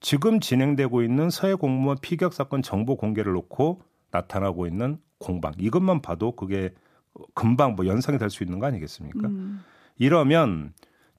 지금 진행되고 있는 서해 공무원 피격 사건 정보 공개를 놓고 나타나고 있는 공방 이것만 봐도 그게 금방 뭐 연상이 될수 있는 거 아니겠습니까? 음. 이러면